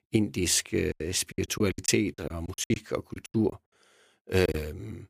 indisk spiritualitet og musik og kultur. Mm.